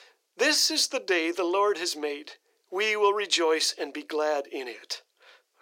This is the day the Lord has made. We will rejoice and be glad in it?